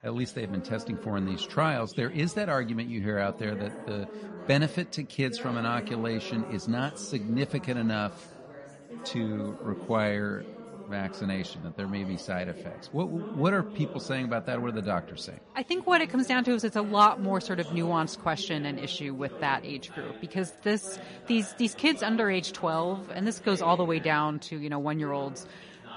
at least they've been testing for in these trials there is that argument you hear out there that the benefit to kids from inoculation is not significant enough to require vaccination that there may be side effects what what are people saying about that what are the doctors saying I think what it comes down to is it's a lot more sort of nuanced question and issue with that age group because this these these kids under age 12 and this goes all the way down to you know 1-year-olds